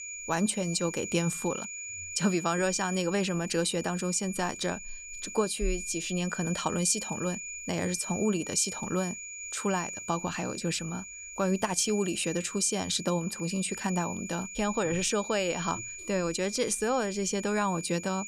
完全就给颠覆了。就比方说，像那个为什么哲学当中现在这,这过去几十年可能讨论系统论，那也是从物理的系统论出来的，包括还有就什么关于大气物理学的出现，使得我们重新去看待我们的天或者是社会也好。对我觉得这所有的这些都让我觉得